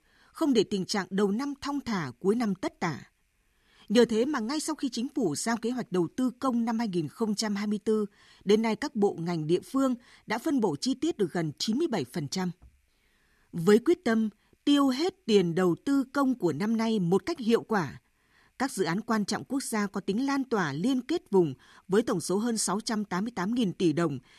không để tình trạng đầu năm thong thả cuối năm tất tả. Nhờ thế mà ngay sau khi chính phủ giao kế hoạch đầu tư công năm 2024, đến nay các bộ ngành địa phương đã phân bổ chi tiết được gần 97%. Với quyết tâm tiêu hết tiền đầu tư công của năm nay một cách hiệu quả, các dự án quan trọng quốc gia có tính lan tỏa liên kết vùng với tổng số hơn 688.000 tỷ đồng